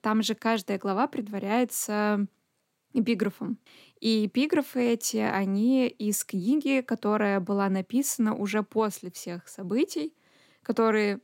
там же каждая глава предваряется эпиграфом и эпиграфы эти они из книги которая была написана уже после всех событий которые